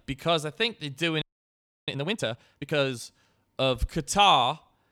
because I think they're doing it in the winter because of Qatar.